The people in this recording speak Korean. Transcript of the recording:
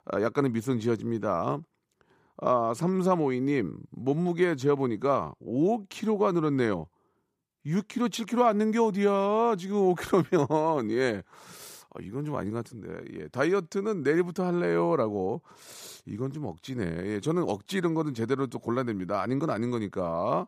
아, 3352님 몸무게 재어보니까 5kg가 늘었네요. 6kg, 7kg 안는게 어디야 지금 5kg면 예 아, 이건 좀 아닌 것 같은데. 예 다이어트는 내일부터 할래요라고 이건 좀 억지네. 예. 저는 억지 이런 거는 제대로 또 곤란됩니다. 아닌 건 아닌 거니까